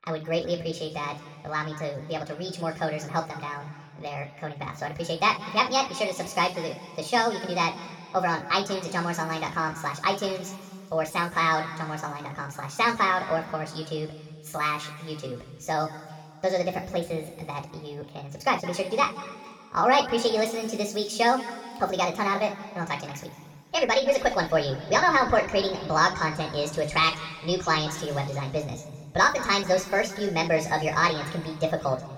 I would greatly appreciate that allow me to be able to reach more coders and help them down their coding path so I'd appreciate that if you haven't yet be sure to subscribe to the the show you can do that over on iTunes at johnmorisonline.com slash itunes or soundcloud johnmorrisonline.com slash soundcloud or of course youtube slash youtube so those are the different places that you can subscribe so be sure to do that all right, appreciate you listening to this week's show. Hopefully, you got a ton out of it, and I'll talk to you next week. Hey, everybody, here's a quick one for you. We all know how important creating blog content is to attract new clients to your web design business. But oftentimes, those first few members of your audience can be difficult